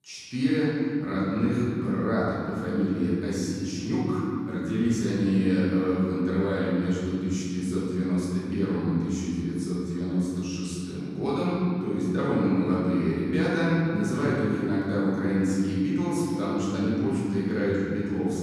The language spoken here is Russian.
четыре родных брата по фамилии Осечнюк, Родились они э, в интервале между 1991 и 1996 годом. То есть, довольно молодые ребята. Называют их иногда «Украинские Битлз», потому что они, в общем-то, играют в